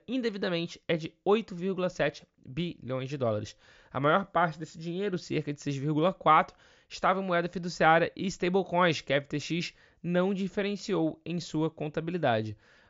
indevidamente é de 8,7 bilhões de dólares. A maior parte desse dinheiro, cerca de 6,4, estava em moeda fiduciária e stablecoins, que a FTX não diferenciou em sua contabilidade.